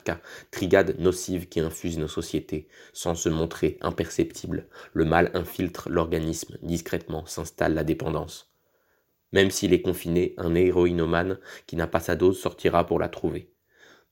trigade nocive qui infuse nos sociétés, sans se montrer imperceptible, le mal infiltre l'organisme discrètement, s'installe la dépendance. Même s'il est confiné, un héroïnomane qui n'a pas sa dose sortira pour la trouver.